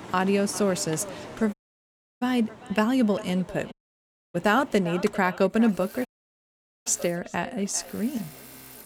audio sources provide valuable input without the need to crack open a book or stare at a screen.